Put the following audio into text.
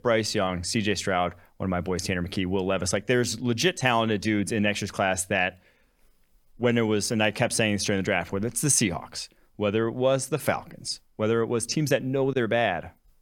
Young, CJ Stroud, one of my boys, Tanner McKee, Will Levis. Like there's legit talented dudes in next year's class that when it was and I kept saying this during the draft, whether it's the Seahawks, whether it was the Falcons, whether it was teams that know they're bad,